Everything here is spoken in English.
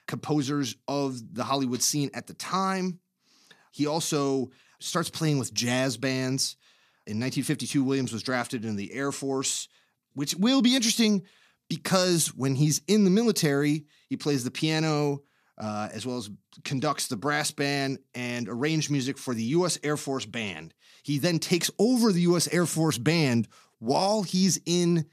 composers of the Hollywood scene at the time. He also starts playing with jazz bands. In 1952, Williams was drafted in the Air Force, which will be interesting because when he's in the military, he plays the piano uh, as well as conducts the brass band and arranged music for the US Air Force band. He then takes over the US Air Force band while he's in